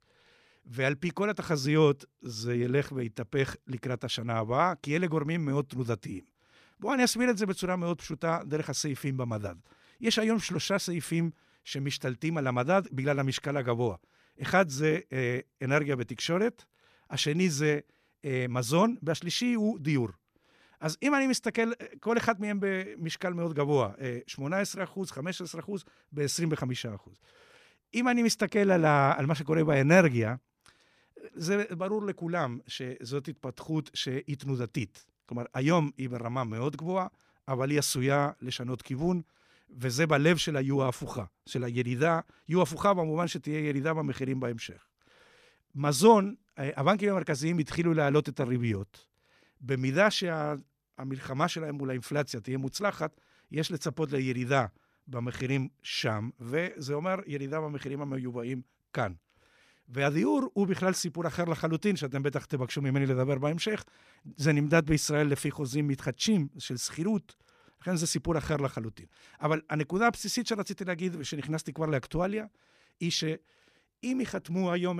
ועל פי כל התחזיות זה ילך ויתהפך לקראת השנה הבאה, כי אלה גורמים מאוד תנודתיים. בואו אני אסביר את זה בצורה מאוד פשוטה דרך הסעיפים במדד. יש היום שלושה סעיפים שמשתלטים על המדד בגלל המשקל הגבוה. אחד זה אנרגיה ותקשורת, השני זה מזון, והשלישי הוא דיור. אז אם אני מסתכל, כל אחד מהם במשקל מאוד גבוה, 18%, 15%, ב-25%. אם אני מסתכל על מה שקורה באנרגיה, זה ברור לכולם שזאת התפתחות שהיא תנודתית. כלומר, היום היא ברמה מאוד גבוהה, אבל היא עשויה לשנות כיוון, וזה בלב של ה-U ההפוכה, של הירידה, U הפוכה במובן שתהיה ירידה במחירים בהמשך. מזון, הבנקים המרכזיים התחילו להעלות את הריביות. במידה שהמלחמה שלהם מול האינפלציה תהיה מוצלחת, יש לצפות לירידה במחירים שם, וזה אומר ירידה במחירים המיובאים כאן. והדיור הוא בכלל סיפור אחר לחלוטין, שאתם בטח תבקשו ממני לדבר בהמשך. זה נמדד בישראל לפי חוזים מתחדשים של שכירות, לכן זה סיפור אחר לחלוטין. אבל הנקודה הבסיסית שרציתי להגיד ושנכנסתי כבר לאקטואליה, היא שאם יחתמו היום